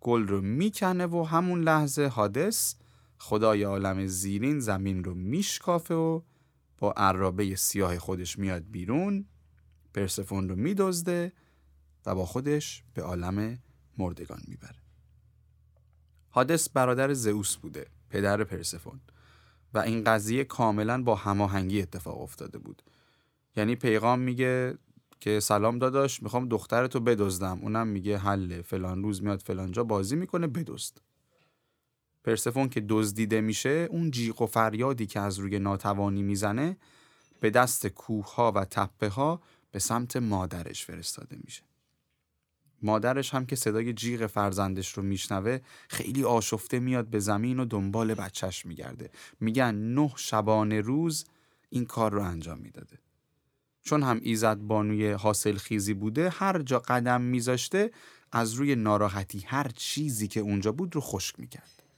گل رو میکنه و همون لحظه حادث خدای عالم زیرین زمین رو میشکافه و با عرابه سیاه خودش میاد بیرون پرسفون رو میدزده و با خودش به عالم مردگان میبره حادث برادر زئوس بوده پدر پرسفون و این قضیه کاملا با هماهنگی اتفاق افتاده بود یعنی پیغام میگه که سلام داداش میخوام دخترتو بدزدم اونم میگه حله فلان روز میاد فلان جا بازی میکنه بدزد پرسفون که دزدیده میشه اون جیغ و فریادی که از روی ناتوانی میزنه به دست کوها و تپه ها به سمت مادرش فرستاده میشه مادرش هم که صدای جیغ فرزندش رو میشنوه خیلی آشفته میاد به زمین و دنبال بچش میگرده میگن نه شبانه روز این کار رو انجام میداده چون هم ایزد بانوی حاصل خیزی بوده هر جا قدم میذاشته از روی ناراحتی هر چیزی که اونجا بود رو خشک میکرد